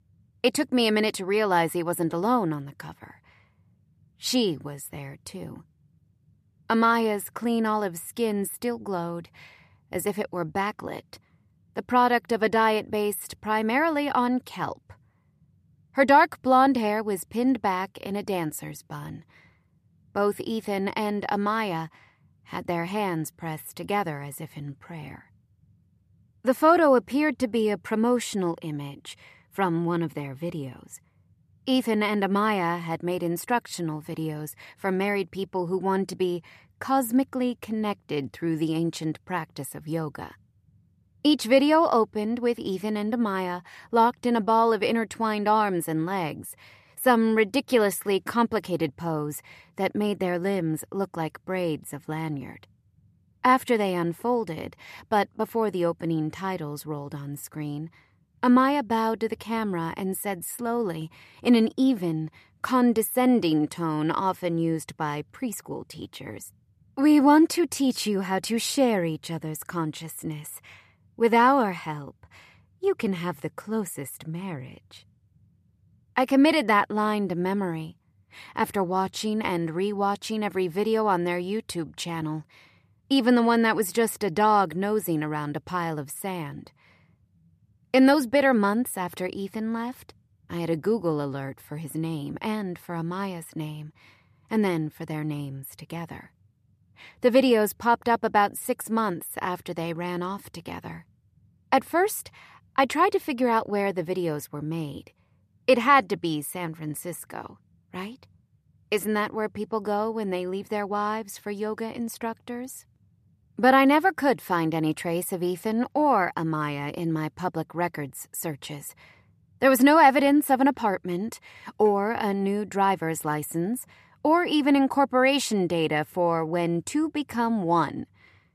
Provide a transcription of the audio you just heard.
It took me a minute to realize he wasn't alone on the cover. She was there, too. Amaya's clean olive skin still glowed, as if it were backlit, the product of a diet based primarily on kelp. Her dark blonde hair was pinned back in a dancer's bun. Both Ethan and Amaya had their hands pressed together as if in prayer. The photo appeared to be a promotional image from one of their videos ethan and amaya had made instructional videos for married people who want to be cosmically connected through the ancient practice of yoga. each video opened with ethan and amaya locked in a ball of intertwined arms and legs some ridiculously complicated pose that made their limbs look like braids of lanyard after they unfolded but before the opening titles rolled on screen. Amaya bowed to the camera and said slowly in an even condescending tone often used by preschool teachers We want to teach you how to share each other's consciousness with our help you can have the closest marriage I committed that line to memory after watching and rewatching every video on their YouTube channel even the one that was just a dog nosing around a pile of sand in those bitter months after Ethan left, I had a Google alert for his name and for Amaya's name, and then for their names together. The videos popped up about six months after they ran off together. At first, I tried to figure out where the videos were made. It had to be San Francisco, right? Isn't that where people go when they leave their wives for yoga instructors? But I never could find any trace of Ethan or Amaya in my public records searches. There was no evidence of an apartment, or a new driver's license, or even incorporation data for when two become one.